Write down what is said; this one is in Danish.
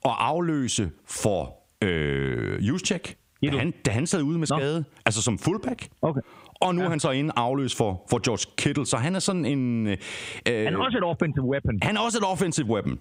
og afløse for øh, Juszczyk. Da han, da han sad ude med skade. No. Altså som fullback. Okay. Og nu er ja. han så inde og afløse for, for George Kittle. Så han er sådan en... Han er også et offensive weapon. Han er også et offensive weapon.